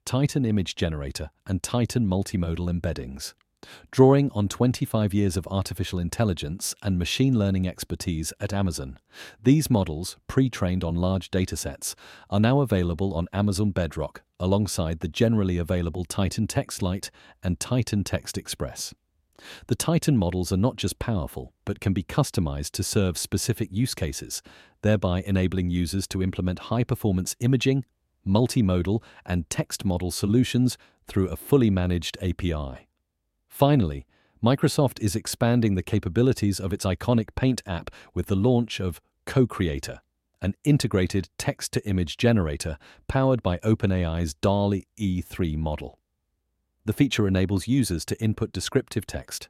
Titan Image Generator and Titan Multimodal Embeddings drawing on 25 years of artificial intelligence and machine learning expertise at amazon these models pre-trained on large datasets are now available on amazon bedrock alongside the generally available titan text lite and titan text express the titan models are not just powerful but can be customized to serve specific use cases thereby enabling users to implement high-performance imaging multimodal and text model solutions through a fully managed api finally microsoft is expanding the capabilities of its iconic paint app with the launch of co-creator an integrated text-to-image generator powered by openai's dali e3 model the feature enables users to input descriptive text